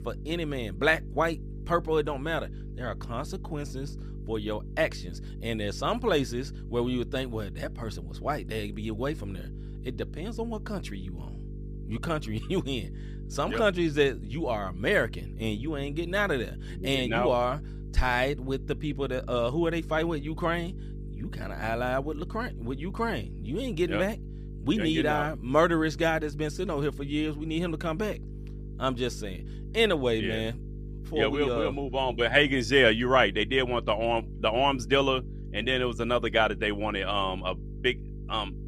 for any man, black, white purple it don't matter. There are consequences for your actions. And there's some places where you would think, well, that person was white. They'd be away from there. It depends on what country you on. Your country you in. Some yep. countries that you are American and you ain't getting out of there. We and you know. are tied with the people that uh who are they fighting with? Ukraine. You kinda ally with Lecra- with Ukraine. You ain't getting yep. back. We need our out. murderous guy that's been sitting over here for years. We need him to come back. I'm just saying. Anyway, yeah. man before yeah, we, uh, we'll, we'll move on. But Hagan's yeah, you're right. They did want the arm the arms dealer and then it was another guy that they wanted, um a big um